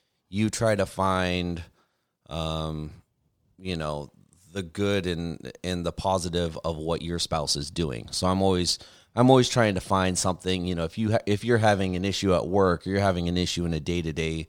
you try to find, um, you know, the good and, and the positive of what your spouse is doing. So I'm always I'm always trying to find something. You know, if you ha- if you're having an issue at work, or you're having an issue in a day to day